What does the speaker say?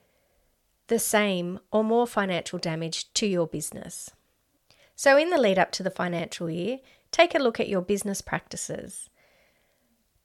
The same or more financial damage to your business. So, in the lead up to the financial year, take a look at your business practices